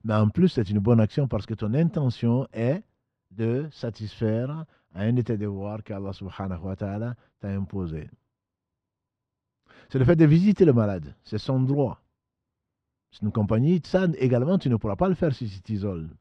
mais en plus c'est une bonne action parce que ton intention est de satisfaire un de tes devoirs qu'Allah subhanahu wa ta'ala t'a imposé. C'est le fait de visiter le malade, c'est son droit. C'est une compagnie, ça, également tu ne pourras pas le faire si tu t'isoles.